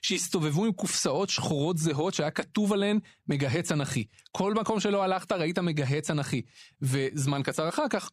שהסתובבו עם קופסאות שחורות זהות שהיה כתוב עליהן מגהץ אנכי. כל מקום שלא הלכת ראית מגהץ אנכי. וזמן קצר אחר כך,